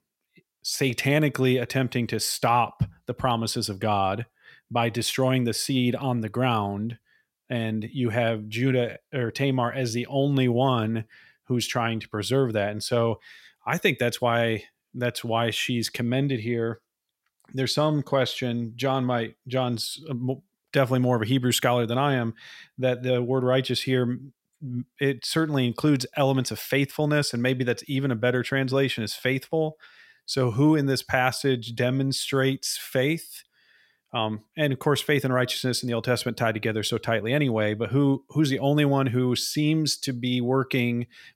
satanically attempting to stop the promises of god by destroying the seed on the ground and you have judah or tamar as the only one who's trying to preserve that and so i think that's why that's why she's commended here there's some question john might john's definitely more of a hebrew scholar than i am that the word righteous here it certainly includes elements of faithfulness, and maybe that's even a better translation: is faithful. So, who in this passage demonstrates faith? Um, and of course, faith and righteousness in the Old Testament tied together so tightly, anyway. But who who's the only one who seems to be working